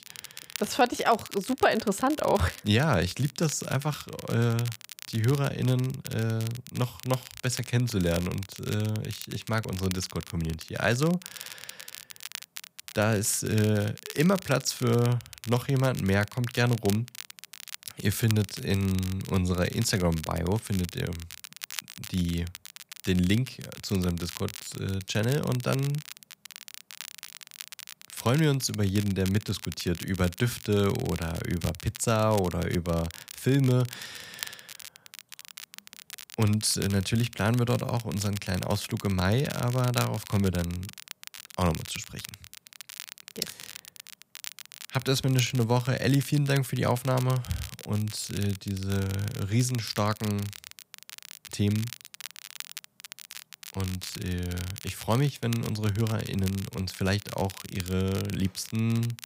Das fand ich auch super interessant auch. Ja, ich liebe das einfach... Äh, die HörerInnen äh, noch, noch besser kennenzulernen. Und äh, ich, ich mag unsere Discord-Community. Also, da ist äh, immer Platz für noch jemanden mehr. Kommt gerne rum. Ihr findet in unserer Instagram-Bio findet ihr die, den Link zu unserem Discord-Channel. Und dann freuen wir uns über jeden, der mitdiskutiert über Düfte oder über Pizza oder über Filme. Und natürlich planen wir dort auch unseren kleinen Ausflug im Mai, aber darauf kommen wir dann auch nochmal zu sprechen. Yes. Habt erstmal eine schöne Woche. Elli, vielen Dank für die Aufnahme und äh, diese riesenstarken Themen. Und äh, ich freue mich, wenn unsere HörerInnen uns vielleicht auch ihre liebsten